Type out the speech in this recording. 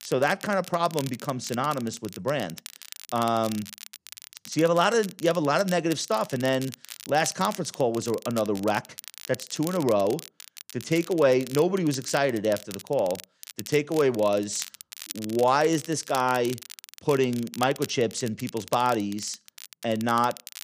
so that kind of problem becomes synonymous with the brand um, so you have a lot of you have a lot of negative stuff and then last conference call was a, another wreck that's two in a row the takeaway nobody was excited after the call the takeaway was why is this guy putting microchips in people's bodies and not